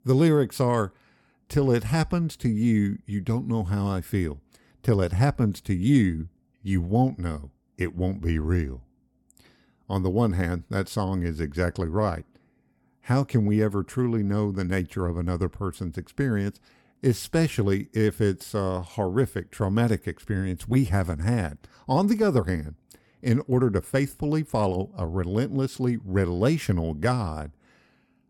The lyrics are Till It Happens to You, You Don't Know How I Feel. Till It Happens to You, You Won't Know. It Won't Be Real. On the one hand, that song is exactly right. How can we ever truly know the nature of another person's experience, especially if it's a horrific, traumatic experience we haven't had? On the other hand, in order to faithfully follow a relentlessly relational God,